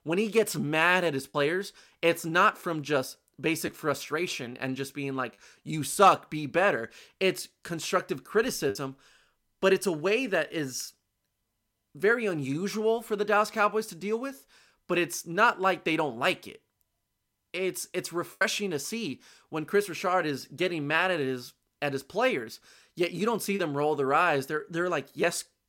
When he gets mad at his players, it's not from just basic frustration and just being like "you suck, be better." It's constructive criticism, but it's a way that is very unusual for the Dallas Cowboys to deal with. But it's not like they don't like it. It's, it's refreshing to see when Chris Richard is getting mad at his at his players, yet you don't see them roll their eyes. They're, they're like, yes,